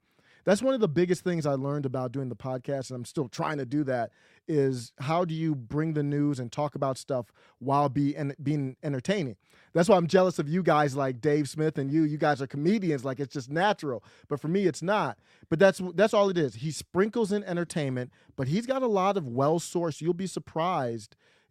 That's one of the biggest things I learned about doing the podcast and I'm still trying to do that is how do you bring the news and talk about stuff while be and en- being entertaining? That's why I'm jealous of you guys like Dave Smith and you you guys are comedians like it's just natural. but for me it's not. but that's that's all it is. He sprinkles in entertainment, but he's got a lot of well sourced you'll be surprised.